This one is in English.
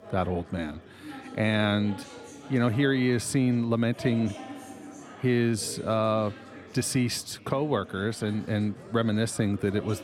that old man. And you know, here he is seen lamenting his uh deceased coworkers and and reminiscing that it was